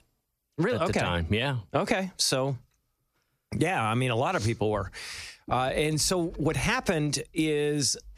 Really, at the okay. Time. yeah. Okay. So, yeah, I mean, a lot of people were. Uh, and so, what happened is